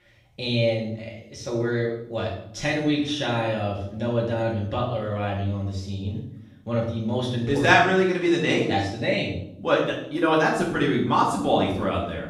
And uh, so we're, what, 10 weeks shy of Noah Donovan Butler arriving on the scene? One of the most important. Is that really going to be the name? That's the name. What you know? what? That's a pretty big matzo ball you throw out there.